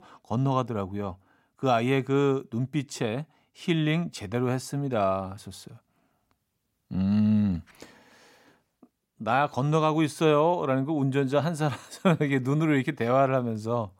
건너가더라고요. 그 아이의 그 눈빛에 힐링 제대로 했습니다. 썼어요. 음, 나 건너가고 있어요라는 그 운전자 한, 사람 한 사람에게 눈으로 이렇게 대화를 하면서.